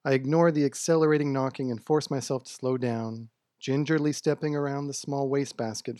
i ignore the accelerating knocking and force myself to slow down gingerly stepping around the small wastebasket